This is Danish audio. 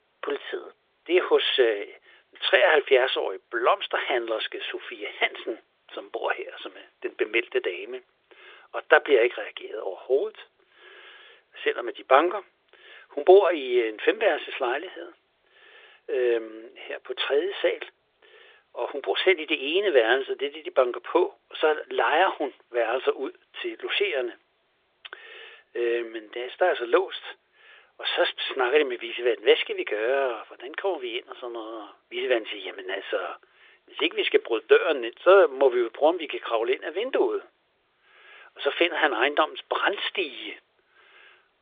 politiet. Det er hos øh, 73-årig blomsterhandlerske Sofie Hansen, som bor her, som er den bemeldte dame. Og der bliver ikke reageret overhovedet selvom med de banker. Hun bor i en femværelseslejlighed øh, her på 3. sal. Og hun bor selv i det ene værelse, og det er det, de banker på. Og så lejer hun værelser ud til logererne. Øh, men der er så altså låst. Og så snakker de med Visevand, hvad skal vi gøre, og hvordan kommer vi ind og sådan noget. Og siger, jamen altså, hvis ikke vi skal bryde døren ned, så må vi jo prøve, om vi kan kravle ind af vinduet. Og så finder han ejendommens brandstige,